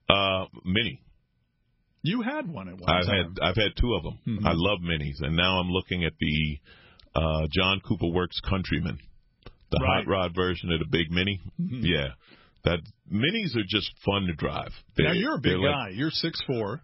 Uh, mini. You had one at one I've time. I've had I've had two of them. Mm-hmm. I love minis, and now I'm looking at the uh, John Cooper Works Countryman. The right. Hot rod version of the big mini. Mm-hmm. Yeah. That minis are just fun to drive. They, now you're a big guy. Like, you're six four.